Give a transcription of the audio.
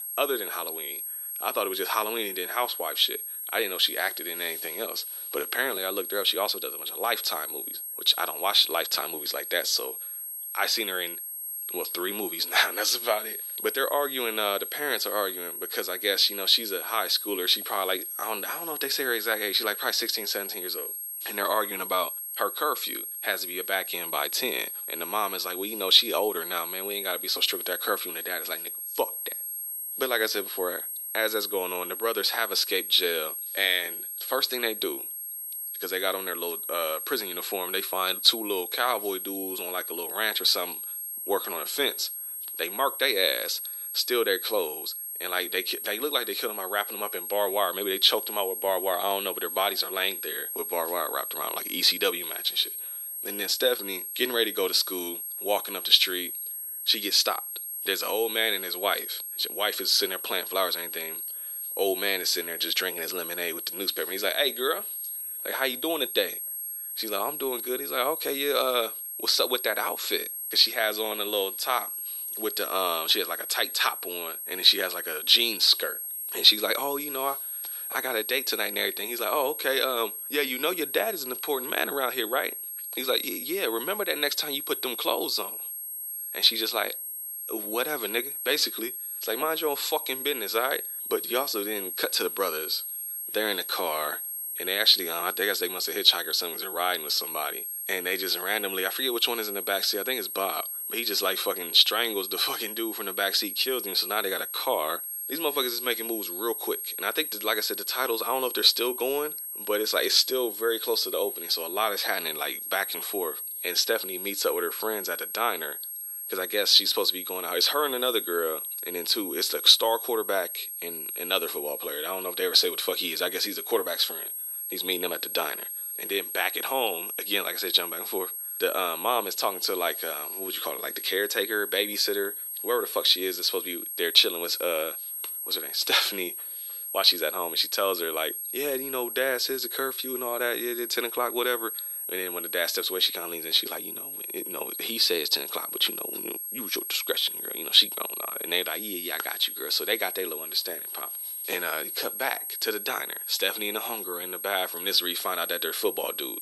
other than Halloween. I thought it was just Halloween and then housewife shit. I didn't know she acted in anything else, but apparently I looked her up. She also does a bunch of Lifetime movies, which I don't watch Lifetime movies like that. So I seen her in, well, three movies now and that's about it. But they're arguing, uh, the parents are arguing because I guess, you know, she's a high schooler. She probably like, I don't, I don't know if they say her exact age. She's like probably 16, 17 years old. And they're arguing about her curfew has to be a back end by 10. And the mom is like, well, you know, she older now, man, we ain't got to be so strict with that curfew. And the dad is like, nigga, fuck that. But like I said before, as that's going on, the brothers have escaped jail. And first thing they do, because they got on their little uh, prison uniform, they find two little cowboy dudes on like a little ranch or something working on a fence. They mark their ass, steal their clothes, and like they, ki- they look like they killed them by wrapping them up in barbed wire. Maybe they choked them out with barbed wire. I don't know, but their bodies are laying there with barbed wire wrapped around like an ECW match and shit. And then Stephanie, getting ready to go to school, walking up the street, she gets stopped. There's an old man and his wife. His Wife is sitting there planting flowers or anything. Old man is sitting there just drinking his lemonade with the newspaper. And he's like, "Hey, girl, like, how you doing today?" She's like, "I'm doing good." He's like, "Okay, yeah. Uh, what's up with that outfit? Cause she has on a little top with the um. She has like a tight top on, and then she has like a jean skirt. And she's like, "Oh, you know, I, I got a date tonight and everything." He's like, "Oh, okay. Um, yeah, you know, your dad is an important man around here, right?" He's like, "Yeah. Remember that next time you put them clothes on." And she's just like. Whatever, nigga. Basically, it's like mind your own fucking business, all right. But you also then cut to the brothers. They're in the car, and they actually uh I guess I I they must have hitchhiker or something. They're riding with somebody, and they just randomly—I forget which one is in the back seat. I think it's Bob, but he just like fucking strangles the fucking dude from the back seat, kills him. So now they got a car. These motherfuckers is making moves real quick, and I think like I said, the titles—I don't know if they're still going, but it's like it's still very close to the opening. So a lot is happening, like back and forth. And Stephanie meets up with her friends at the diner. Because I guess she's supposed to be going out. It's her and another girl. And then, two, it's the star quarterback and another football player. I don't know if they ever say what the fuck he is. I guess he's a quarterback's friend. He's meeting them at the diner. And then back at home, again, like I said, jump back and forth, the uh, mom is talking to like, uh, what would you call it? Like the caretaker, babysitter, whoever the fuck she is that's supposed to be there chilling with, uh, what's her name? Stephanie, while she's at home. And she tells her, like, yeah, you know, dad says the curfew and all that. Yeah, 10 o'clock, whatever. And then when the dad steps away, she kind of leans And she's like, you know, it, you know, he says 10 o'clock, but you know, use your discretion, girl. You know, she gone out And they like, yeah, yeah, I got you, girl. So they got their little understanding, pop. And uh, cut back to the diner. Stephanie and the hunger in the bathroom. This is where you find out that they're football dude.